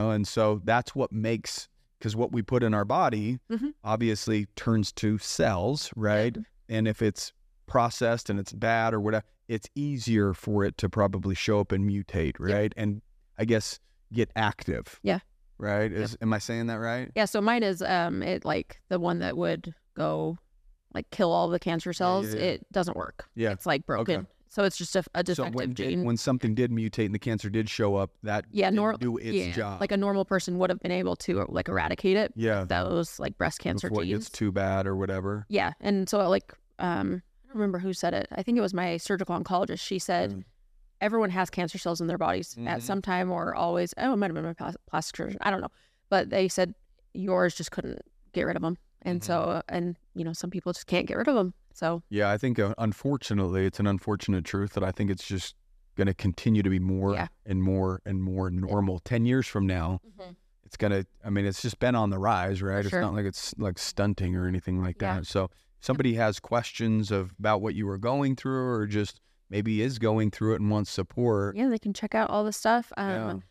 and so that's what makes because what we put in our body mm-hmm. obviously turns to cells right yep. and if it's processed and it's bad or whatever it's easier for it to probably show up and mutate right yep. and i guess get active yeah right is yeah. am i saying that right yeah so mine is um it like the one that would go like kill all the cancer cells yeah, yeah, yeah. it doesn't work yeah it's like broken okay. so it's just a, a defective so when, gene d- when something did mutate and the cancer did show up that yeah, nor- didn't do its yeah. Job. like a normal person would have been able to like eradicate it yeah that was like breast cancer to it's it too bad or whatever yeah and so like um i don't remember who said it i think it was my surgical oncologist she said mm everyone has cancer cells in their bodies mm-hmm. at some time or always oh it might have been my plastic surgeon i don't know but they said yours just couldn't get rid of them and mm-hmm. so and you know some people just can't get rid of them so yeah i think uh, unfortunately it's an unfortunate truth that i think it's just going to continue to be more yeah. and more and more normal yeah. 10 years from now mm-hmm. it's going to i mean it's just been on the rise right sure. it's not like it's like stunting or anything like yeah. that so somebody yeah. has questions of about what you were going through or just Maybe he is going through it and wants support. Yeah, they can check out all the stuff. Um,